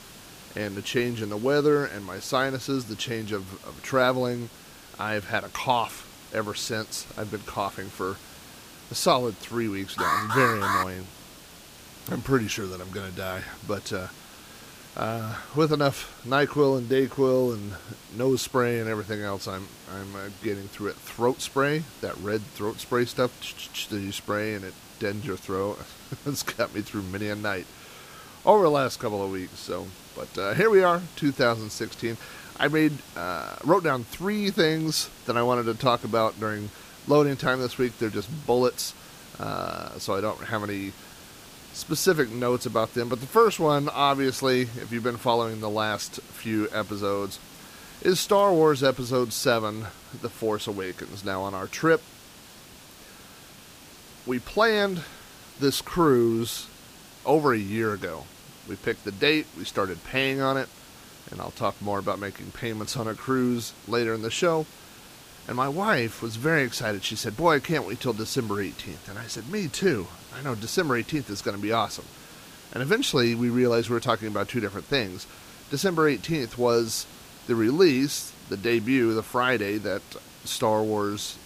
and the change in the weather, and my sinuses, the change of, of traveling, I've had a cough ever since. I've been coughing for a solid three weeks now. It's very annoying. I'm pretty sure that I'm going to die, but uh, uh, with enough NyQuil and DayQuil and nose spray and everything else, I'm I'm uh, getting through it. Throat spray, that red throat spray stuff, you spray and it. Danger throw has got me through many a night over the last couple of weeks. So, but uh, here we are, 2016. I made, uh, wrote down three things that I wanted to talk about during loading time this week. They're just bullets, uh, so I don't have any specific notes about them. But the first one, obviously, if you've been following the last few episodes, is Star Wars Episode 7 The Force Awakens. Now, on our trip, we planned this cruise over a year ago. We picked the date, we started paying on it, and I'll talk more about making payments on a cruise later in the show. And my wife was very excited. She said, Boy, I can't wait till December 18th. And I said, Me too. I know December 18th is going to be awesome. And eventually we realized we were talking about two different things. December 18th was the release, the debut, the Friday that. Star Wars